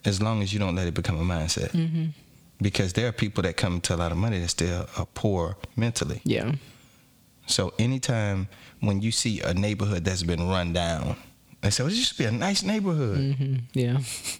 as long as you don't let it become a mindset mm-hmm. because there are people that come to a lot of money that still are poor mentally yeah so anytime when you see a neighborhood that's been run down they say, well, it' should be a nice neighborhood mm-hmm.